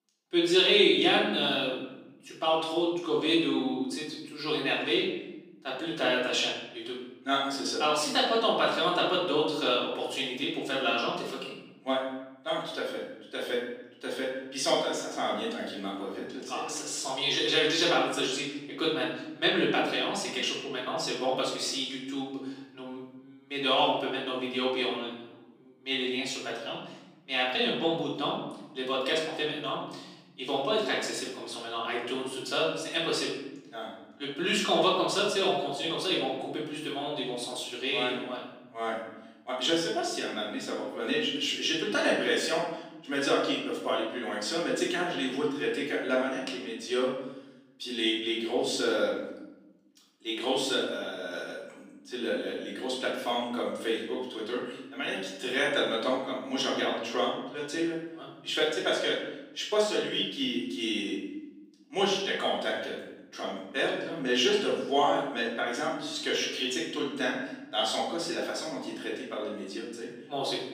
peut te dire, Yann, euh, tu parles trop de COVID ou tu sais, es toujours énervé. Tu n'as plus ta, ta chaîne YouTube. Non, c'est ça. Alors, si tu n'as pas ton Patreon, tu n'as pas d'autres euh, opportunités pour faire de l'argent, tu es fucké. Oui. Non, tout à fait. Tout à fait. Tout à fait. Puis ça, ça s'en vient tranquillement, pas vite. Là, ah, là. Ça sent bien. J'avais déjà parlé de ça. Je dis, écoute, man, même le Patreon, c'est quelque chose pour maintenant. C'est bon parce que si YouTube nous met dehors, on peut mettre nos vidéos et on met les liens sur Patreon. Mais après un bon bout de temps, les podcasts qu'on fait maintenant, ils ne vont pas être accessibles comme ils sont maintenant, iTunes, tout ça. C'est impossible. Non. Le plus qu'on va comme ça, on continue comme ça, ils vont couper plus de monde, ils vont censurer. Ouais. Vont, ouais. ouais. ouais. Je ne sais pas si à un moment donné, ça va revenir. J- j'ai tout le temps l'impression, je me dis, OK, ils ne peuvent pas aller plus loin que ça, mais tu sais, quand je les vois traiter, quand, la manière que les médias, puis les, les grosses.. Euh, Les grosses grosses plateformes comme Facebook, Twitter, la manière qu'ils traitent, admettons, comme moi je regarde Trump là, là, tu sais, là. Tu sais, parce que je suis pas celui qui qui Moi j'étais content que Trump perde, mais juste de voir par exemple, ce que je critique tout le temps dans son cas, c'est la façon dont il est traité par les médias, tu sais. Moi aussi.